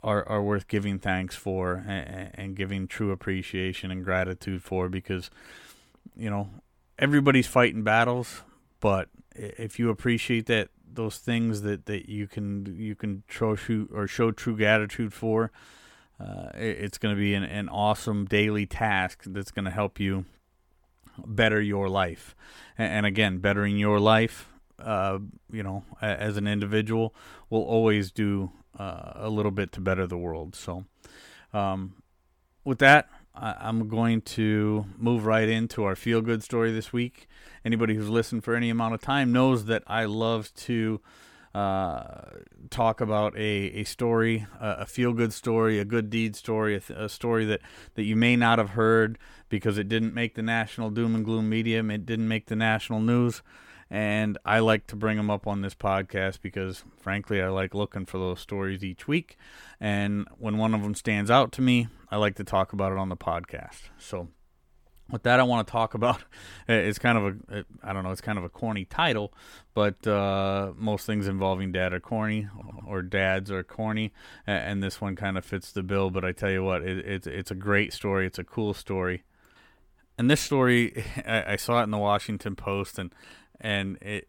are, are worth giving thanks for and, and giving true appreciation and gratitude for. Because you know everybody's fighting battles, but if you appreciate that those things that, that you can you can show, or show true gratitude for, uh, it's going to be an an awesome daily task that's going to help you better your life. And, and again, bettering your life uh you know as an individual will always do uh, a little bit to better the world so um with that i'm going to move right into our feel good story this week anybody who's listened for any amount of time knows that i love to uh, talk about a, a story, a, a feel good story, a good deed story, a, th- a story that, that you may not have heard because it didn't make the national doom and gloom medium, it didn't make the national news. And I like to bring them up on this podcast because, frankly, I like looking for those stories each week. And when one of them stands out to me, I like to talk about it on the podcast. So. With that, I want to talk about. It's kind of a, I don't know. It's kind of a corny title, but uh, most things involving dad are corny, or dads are corny, and this one kind of fits the bill. But I tell you what, it's it's a great story. It's a cool story, and this story, I saw it in the Washington Post, and. And it,